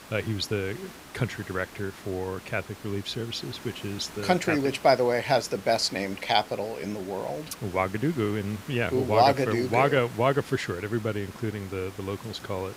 uh, he was the country director for Catholic Relief Services, which is the country Catholic, which, by the way, has the best named capital in the world, Wagadougou And yeah, Wagadugu, Wagga Ouagadougou for, for short. Everybody, including the the locals, call it